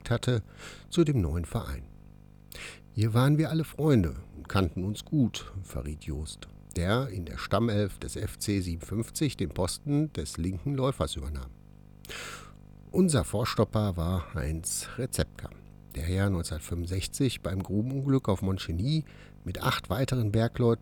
hatte, zu dem neuen Verein. Hier waren wir alle Freunde und kannten uns gut, verriet Joost. Der in der Stammelf des FC 57 den Posten des linken Läufers übernahm. Unser Vorstopper war Heinz Rezeptka, der Herr ja 1965 beim Grubenunglück auf Montchigny mit acht weiteren